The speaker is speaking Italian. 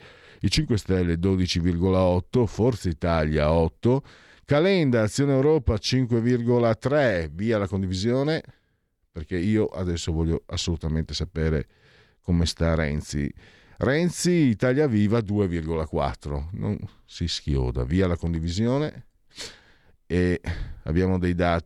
i 5 Stelle 12,8, Forza Italia 8, Calenda Azione Europa 5,3, via la condivisione. Perché io adesso voglio assolutamente sapere come sta Renzi. Renzi, Italia Viva 2,4, non si schioda, via la condivisione. E abbiamo dei